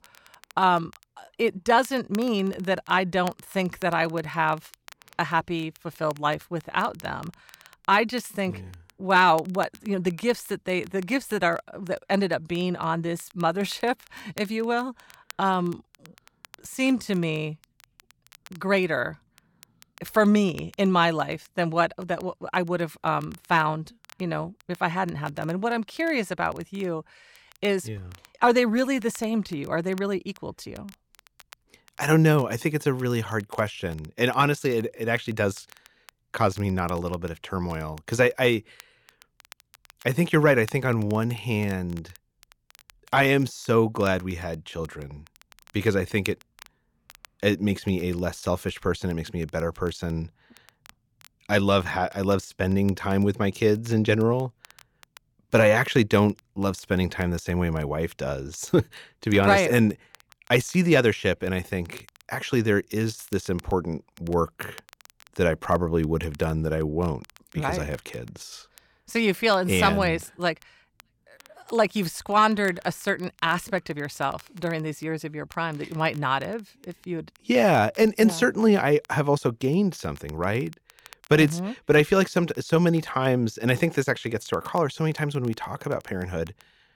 um it doesn't mean that i don't think that i would have a happy fulfilled life without them I just think, yeah. wow, what you know the gifts that they the gifts that are that ended up being on this mothership, if you will, um seem to me greater for me in my life than what that what I would have um found, you know, if I hadn't had them. And what I'm curious about with you is yeah. are they really the same to you? Are they really equal to you? I don't know. I think it's a really hard question. and honestly, it it actually does. Caused me not a little bit of turmoil because I, I, I think you're right. I think on one hand, I am so glad we had children because I think it, it makes me a less selfish person. It makes me a better person. I love ha- I love spending time with my kids in general, but I actually don't love spending time the same way my wife does, to be honest. Right. And I see the other ship and I think actually there is this important work. That I probably would have done. That I won't because right. I have kids. So you feel, in and, some ways, like like you've squandered a certain aspect of yourself during these years of your prime that you might not have if you'd. Yeah, and and yeah. certainly I have also gained something, right? But it's mm-hmm. but I feel like some so many times, and I think this actually gets to our caller. So many times when we talk about parenthood,